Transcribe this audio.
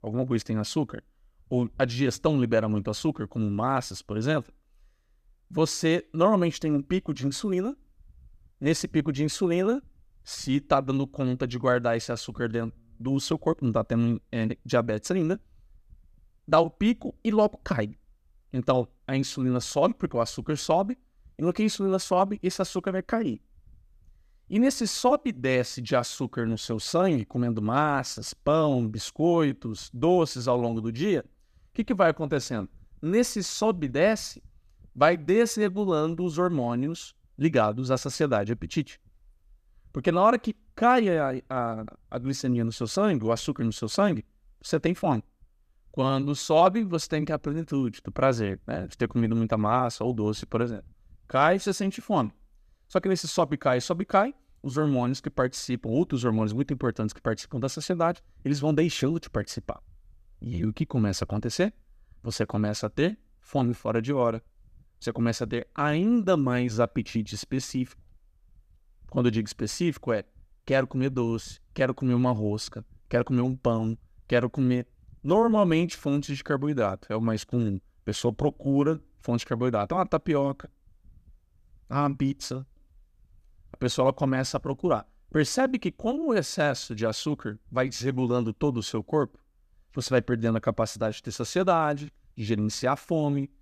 alguma coisa que tem açúcar, ou a digestão libera muito açúcar, como massas, por exemplo, você normalmente tem um pico de insulina. Nesse pico de insulina, se está dando conta de guardar esse açúcar dentro do seu corpo, não está tendo diabetes ainda, dá o um pico e logo cai. Então, a insulina sobe, porque o açúcar sobe e no que isso ela sobe, esse açúcar vai cair e nesse sobe e desce de açúcar no seu sangue comendo massas, pão, biscoitos doces ao longo do dia o que, que vai acontecendo? nesse sobe e desce vai desregulando os hormônios ligados à saciedade e apetite porque na hora que cai a, a, a glicemia no seu sangue o açúcar no seu sangue, você tem fome quando sobe, você tem a plenitude, do prazer né? de ter comido muita massa ou doce, por exemplo Cai você sente fome. Só que nesse sobe-cai e sobe-cai, os hormônios que participam, outros hormônios muito importantes que participam da sociedade, eles vão deixando de participar. E aí o que começa a acontecer? Você começa a ter fome fora de hora. Você começa a ter ainda mais apetite específico. Quando eu digo específico, é quero comer doce, quero comer uma rosca, quero comer um pão, quero comer normalmente fontes de carboidrato. É o mais comum. A pessoa procura fonte de carboidrato. Então, a tapioca. Ah, pizza. A pessoa ela começa a procurar. Percebe que, como o excesso de açúcar vai desregulando todo o seu corpo, você vai perdendo a capacidade de ter saciedade, de gerenciar a fome.